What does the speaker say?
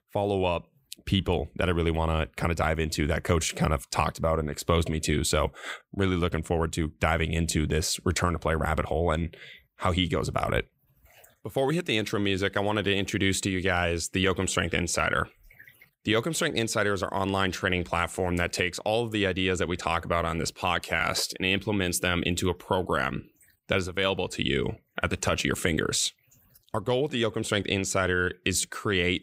follow up people that I really want to kind of dive into that coach kind of talked about and exposed me to. So, really looking forward to diving into this return to play rabbit hole. and. How he goes about it. Before we hit the intro music, I wanted to introduce to you guys the Yoakum Strength Insider. The Yoakum Strength Insider is our online training platform that takes all of the ideas that we talk about on this podcast and implements them into a program that is available to you at the touch of your fingers. Our goal with the Yoakum Strength Insider is to